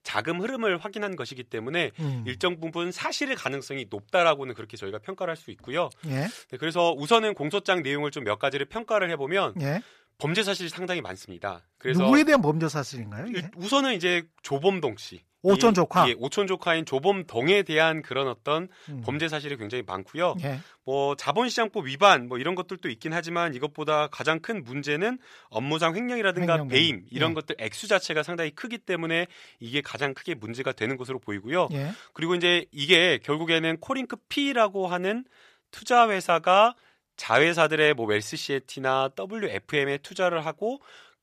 자금 흐름을 확인한 것이기 때문에 음. 일정 부분 사실의 가능성이 높다라고는 그렇게 저희가 평가할 를수 있고요. 예. 네, 그래서 우선은 공소장 내용을 좀몇 가지를 평가를 해보면 예. 범죄 사실이 상당히 많습니다. 그래서 누구에 대한 범죄 사실인가요? 예. 우선은 이제 조범동 씨. 오촌 조카, 예, 오천 조카인 조범 동에 대한 그런 어떤 음. 범죄 사실이 굉장히 많고요. 예. 뭐 자본시장법 위반, 뭐 이런 것들도 있긴 하지만 이것보다 가장 큰 문제는 업무상 횡령이라든가 횡령금. 배임 이런 예. 것들 액수 자체가 상당히 크기 때문에 이게 가장 크게 문제가 되는 것으로 보이고요. 예. 그리고 이제 이게 결국에는 코링크 P라고 하는 투자회사가 자회사들의 뭐 S C T나 W F M에 투자를 하고.